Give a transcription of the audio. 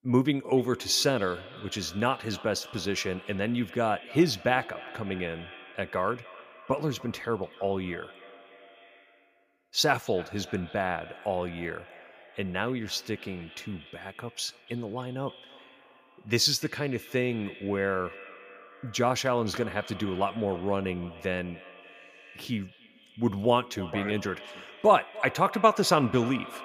moving over to center, which is not his best position, and then you've got his backup coming in at guard. Butler's been terrible all year. Saffold has been bad all year and now you're sticking two backups in the lineup this is the kind of thing where josh allen is going to have to do a lot more running than he would want to being right. injured but i talked about this on belief